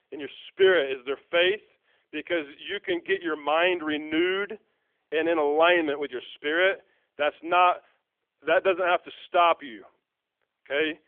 in your spirit, is there faith? Because you can get your mind renewed and in alignment with your spirit. That's not. That doesn't have to stop you. Okay,